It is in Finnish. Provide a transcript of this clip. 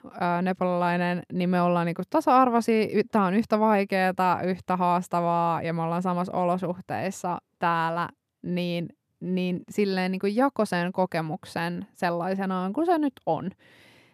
neppelilainen, niin me ollaan niin tasa arvosi Tämä on yhtä vaikeaa, yhtä haastavaa ja me ollaan samassa olosuhteessa täällä. Niin, niin silleen niin jakosen kokemuksen sellaisenaan kuin se nyt on,